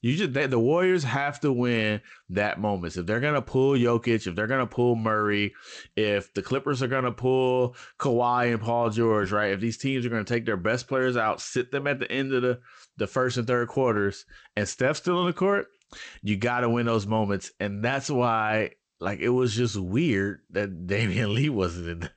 you just they, the Warriors have to win that moment. So if they're going to pull Jokic, if they're going to pull Murray, if the Clippers are going to pull Kawhi and Paul George, right? If these teams are going to take their best players out, sit them at the end of the the first and third quarters and Steph's still on the court, you got to win those moments and that's why like it was just weird that Damian Lee wasn't